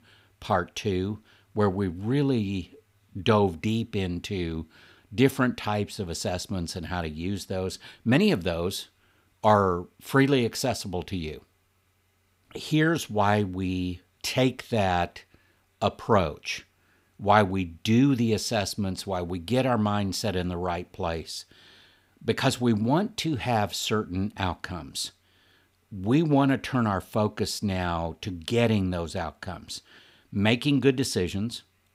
Part Two, where we really dove deep into different types of assessments and how to use those. Many of those, are freely accessible to you. Here's why we take that approach. Why we do the assessments, why we get our mindset in the right place because we want to have certain outcomes. We want to turn our focus now to getting those outcomes, making good decisions